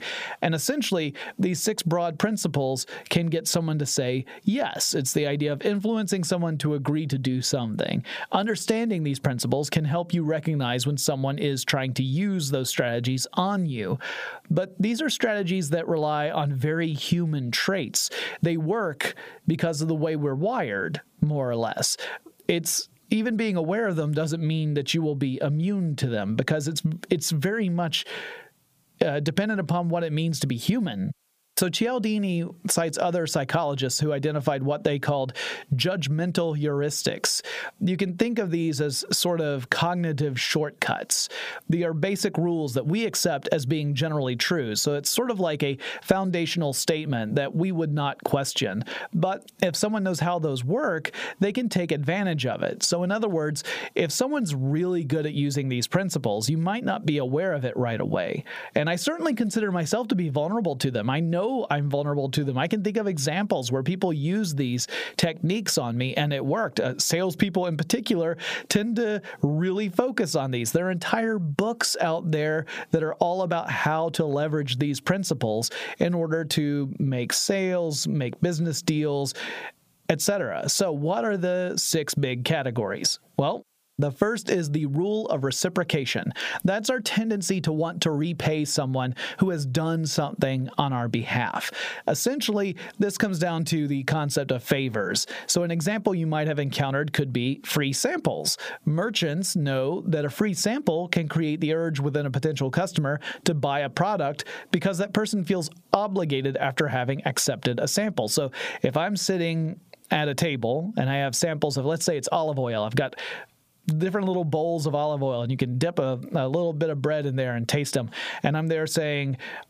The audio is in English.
And essentially, these six broad principles can get someone to say yes. It's the idea of influencing someone to agree to do something. Understanding these principles can help you recognize when someone is trying to use those strategies on you. But these are strategies that rely on very human traits. They work because of the way we're wired more or less it's even being aware of them doesn't mean that you will be immune to them because it's it's very much uh, dependent upon what it means to be human so cialdini cites other psychologists who identified what they called judgmental heuristics you can think of these as sort of cognitive shortcuts they are basic rules that we accept as being generally true so it's sort of like a foundational statement that we would not question but if someone knows how those work, they can take advantage of it. So, in other words, if someone's really good at using these principles, you might not be aware of it right away. And I certainly consider myself to be vulnerable to them. I know I'm vulnerable to them. I can think of examples where people use these techniques on me and it worked. Uh, salespeople in particular tend to really focus on these. There are entire books out there that are all about how to leverage these principles in order to make sales, make business deals. Etc. So, what are the six big categories? Well, the first is the rule of reciprocation. That's our tendency to want to repay someone who has done something on our behalf. Essentially, this comes down to the concept of favors. So, an example you might have encountered could be free samples. Merchants know that a free sample can create the urge within a potential customer to buy a product because that person feels Obligated after having accepted a sample. So if I'm sitting at a table and I have samples of, let's say it's olive oil, I've got different little bowls of olive oil and you can dip a, a little bit of bread in there and taste them. And I'm there saying,